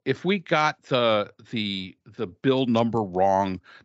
If we got the the the bill number wrong,